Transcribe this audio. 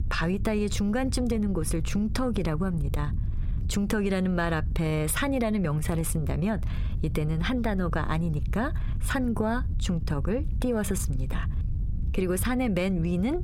바위 따위의 중간쯤 되는 곳을 중턱이라고 합니다. 중턱이라는 말 앞에 산이라는 명사를 쓴다면, 이때는 한 단어가 아니니까, 산과 중턱을 띄워서 씁니다. 그리고 산의 맨 위는